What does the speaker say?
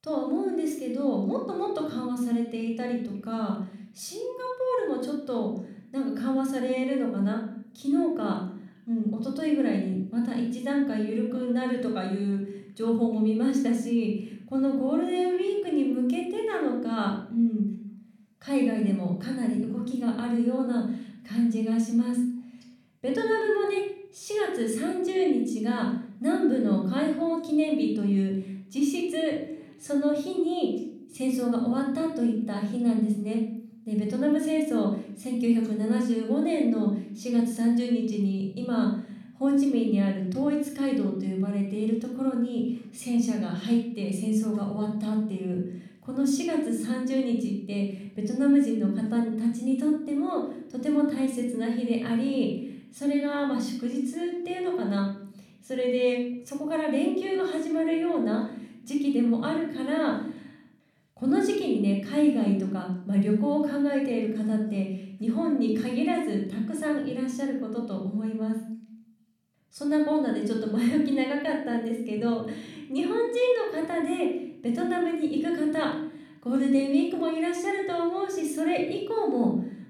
とは思うんですけどもっともっと緩和されていたりとかシンガポールもちょっとなんか緩和されるのかな昨日か、うん一昨日ぐらいにまた一段階緩くなるとかいう情報も見ましたしこのゴールデンウィークに向けてなのか、うん、海外でもかなり動きがあるような感じがします。ベトナムもね4月30日が南部の解放記念日という実質その日に戦争が終わったといった日なんですね。でベトナム戦争1975年の4月30日に今ホーチミンにある統一街道と呼ばれているところに戦車が入って戦争が終わったっていう。この4月30日ってベトナム人の方たちにとってもとても大切な日でありそれがまあ祝日っていうのかなそれでそこから連休が始まるような時期でもあるからこの時期にね海外とかまあ旅行を考えている方って日本に限らずたくさんいらっしゃることと思います。そんな,こんなでちょっと前置き長かったんですけど日本人の方でベトナムに行く方ゴールデンウィークもいらっしゃると思うしそれ以降も